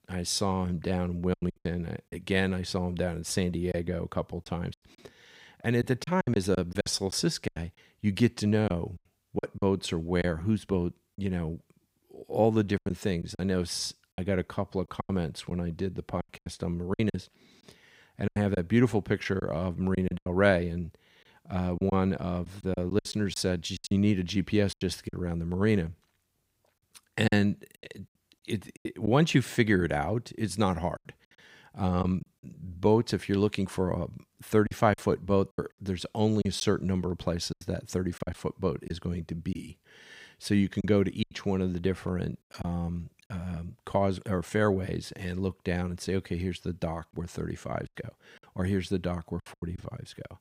I saw him down in Wilmington again, I saw him down in San Diego a couple of times, and at the time, as a vessel sys guy, you get to know what boats are where, whose boat you know. All the different things I know. I got a couple of comments when I did the podcast on marinas, and I have that beautiful picture of Marina Del Rey. And uh, one of the listeners said, Geez, You need a GPS just to get around the marina. And it, it, it once you figure it out, it's not hard. Um, boats, if you're looking for a 35 foot boat, there, there's only a certain number of places that 35 foot boat is going to be. So you can go to each one of the different um, um, cause or fairways and look down and say, okay, here's the dock where thirty fives go, or here's the dock where forty fives go.